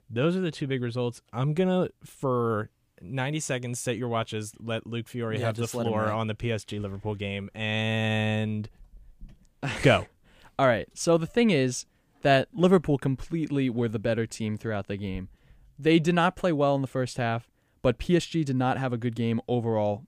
Those are the two big results. I'm going to, for 90 seconds, set your watches, let Luke Fiore yeah, have the floor on the PSG Liverpool game and go. All right. So the thing is that Liverpool completely were the better team throughout the game. They did not play well in the first half, but PSG did not have a good game overall